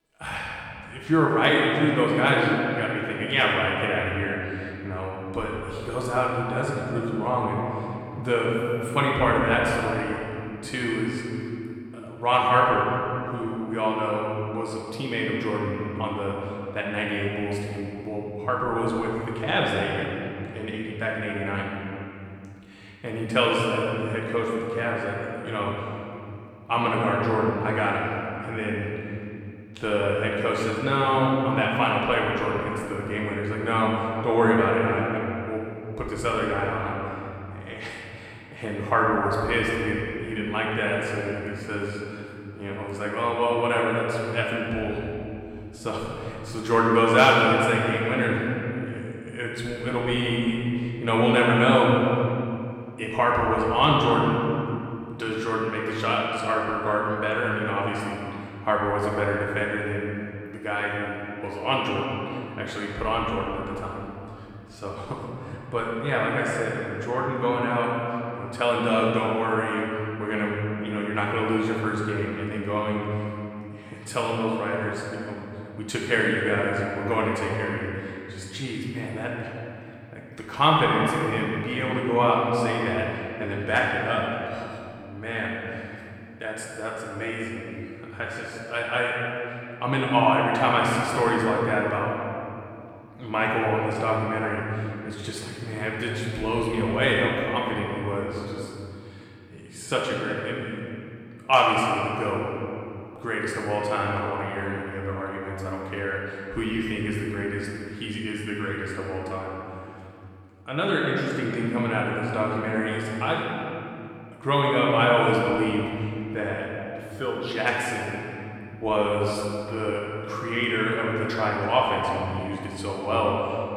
if you're a right if you're those guys you got to be thinking yeah right get out of here you know but he goes out and he does it he proves them wrong the f- funny part of that story too is uh, Ron Harper who we all know was a teammate of Jordan on the that 98 Bulls team well Harper was with the Cavs that year in 80, back in 89 and he tells that the head coach for the Cavs like you know I'm gonna guard Jordan. I got him. And then the head coach says, "No." On that final play where Jordan hits the game winner, he's like, "No, don't worry about it. I, I we'll put this other guy on him." And Harper was pissed. He didn't. He didn't like that. So he says, "You know, he's like, oh well, whatever. That's effing bull." So so Jordan goes out and he hits that game winner. It's it'll be in, You know, we'll never know if Harper was on Jordan. Does Jordan make the shot? Does Harper garden better? I mean, obviously, Harper was a better defender than the guy who was on Jordan, actually put on Jordan at the time. So, but yeah, like I said, I mean, Jordan going out, you know, telling Doug, don't worry, we're going to, you know, you're not going to lose your first game. And then going and telling those riders, you know, we took care of you guys or we're going to take care of you. Just, geez, man, that. Like the confidence in him to be able to go out and say that and then back it up. Oh man that's that's amazing. I just I, I, I'm in awe every time I see stories like that about Michael on this documentary, it's just like man it just blows me away how confident he was. just he's such a great and, and obviously the goat greatest of all time. I don't want to hear any other arguments. I don't care who you think is the greatest he is the greatest of all time. Another interesting thing coming out of this documentary is I growing up I always believed that Phil Jackson was the creator of the triangle offense. I mean, he used it so well